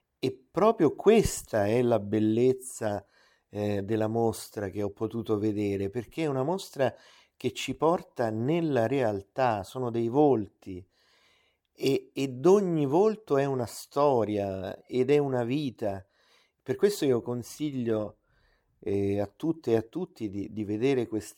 e proprio questa è la bellezza eh, della mostra che ho potuto vedere, perché è una mostra... Che ci porta nella realtà sono dei volti. E, e ogni volto è una storia ed è una vita. Per questo io consiglio eh, a tutte e a tutti di, di vedere